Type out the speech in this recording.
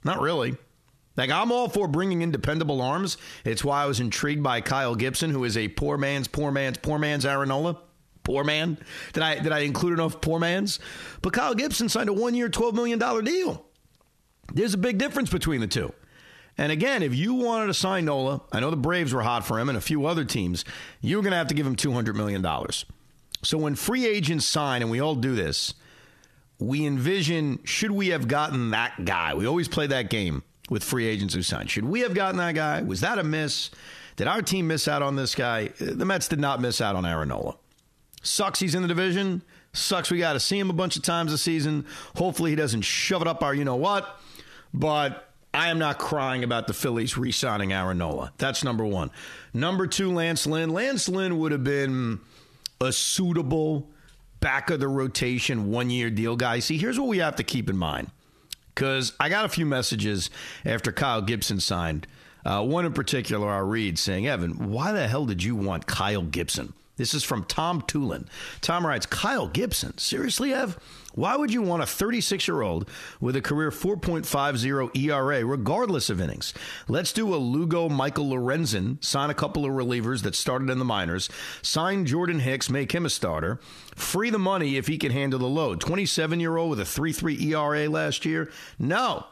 Not really. Like, I'm all for bringing in dependable arms. It's why I was intrigued by Kyle Gibson, who is a poor man's, poor man's, poor man's Aaron Poor man. Did I, did I include enough poor man's? But Kyle Gibson signed a one year, $12 million deal. There's a big difference between the two. And again, if you wanted to sign Nola, I know the Braves were hot for him and a few other teams, you're going to have to give him $200 million. So when free agents sign, and we all do this, we envision, should we have gotten that guy? We always play that game with free agents who sign. Should we have gotten that guy? Was that a miss? Did our team miss out on this guy? The Mets did not miss out on Aranola. Sucks he's in the division. Sucks we got to see him a bunch of times a season. Hopefully he doesn't shove it up our, you know what. But I am not crying about the Phillies re-signing Aranola. That's number 1. Number 2, Lance Lynn. Lance Lynn would have been a suitable Back of the rotation, one year deal, guys. See, here's what we have to keep in mind. Because I got a few messages after Kyle Gibson signed. Uh, one in particular, I read saying, Evan, why the hell did you want Kyle Gibson? This is from Tom Tulin. Tom writes, Kyle Gibson? Seriously, Ev? Why would you want a 36 year old with a career 4.50 ERA, regardless of innings? Let's do a Lugo Michael Lorenzen, sign a couple of relievers that started in the minors, sign Jordan Hicks, make him a starter. Free the money if he can handle the load. 27 year old with a 3 3 ERA last year. No.